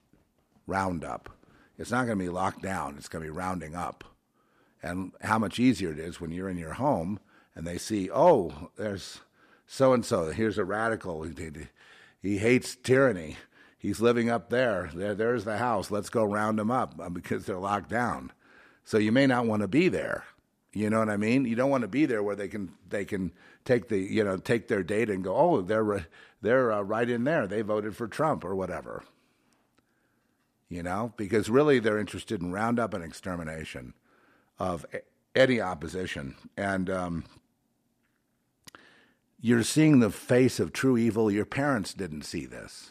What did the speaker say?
Roundup. It's not going to be lockdown. It's going to be rounding up. And how much easier it is when you're in your home and they see, oh, there's so and so. Here's a radical. He hates tyranny. He's living up there. there's the house. Let's go round them up because they're locked down. So you may not want to be there. You know what I mean? You don't want to be there where they can they can take the you know take their data and go. Oh, they're they're uh, right in there. They voted for Trump or whatever. You know, because really they're interested in roundup and extermination of any opposition. And um, you're seeing the face of true evil. Your parents didn't see this.